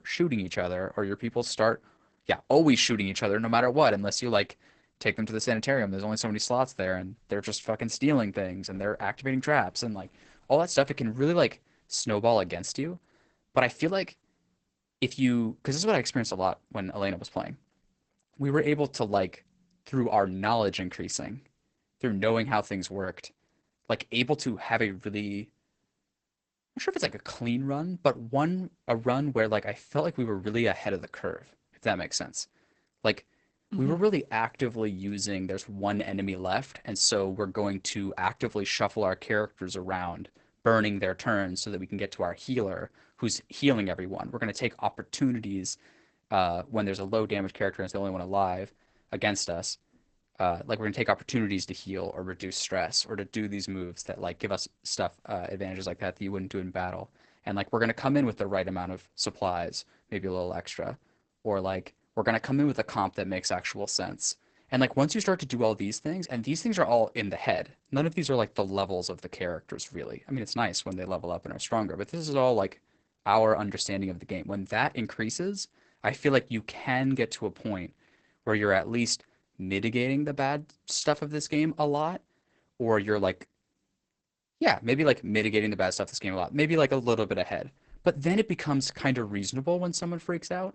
shooting each other or your people start, yeah, always shooting each other no matter what unless you, like – take them to the sanitarium. There's only so many slots there and they're just fucking stealing things and they're activating traps and like all that stuff it can really like snowball against you. But I feel like if you cuz this is what I experienced a lot when Elena was playing. We were able to like through our knowledge increasing, through knowing how things worked, like able to have a really I'm not sure if it's like a clean run, but one a run where like I felt like we were really ahead of the curve if that makes sense. Like we were really actively using. There's one enemy left, and so we're going to actively shuffle our characters around, burning their turns so that we can get to our healer who's healing everyone. We're going to take opportunities uh, when there's a low damage character and it's the only one alive against us. Uh, like, we're going to take opportunities to heal or reduce stress or to do these moves that, like, give us stuff, uh, advantages like that that you wouldn't do in battle. And, like, we're going to come in with the right amount of supplies, maybe a little extra, or, like, We're gonna come in with a comp that makes actual sense. And like once you start to do all these things, and these things are all in the head, none of these are like the levels of the characters really. I mean, it's nice when they level up and are stronger, but this is all like our understanding of the game. When that increases, I feel like you can get to a point where you're at least mitigating the bad stuff of this game a lot, or you're like, yeah, maybe like mitigating the bad stuff of this game a lot, maybe like a little bit ahead. But then it becomes kind of reasonable when someone freaks out.